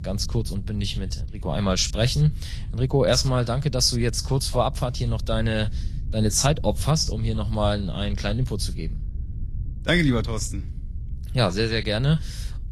ganz kurz und bündig mit Enrico einmal sprechen. Enrico, erstmal danke, dass du jetzt kurz vor Abfahrt hier noch deine, deine Zeit opferst, um hier nochmal einen kleinen Input zu geben. Danke, lieber Thorsten. Ja, sehr, sehr gerne.